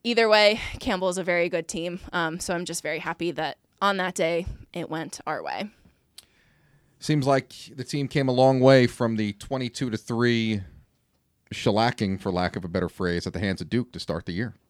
either way. Campbell is a very good team, Um, so I'm just very happy that on that day it went our way. Seems like the team came a long way from the 22 to three, shellacking for lack of a better phrase at the hands of Duke to start the year.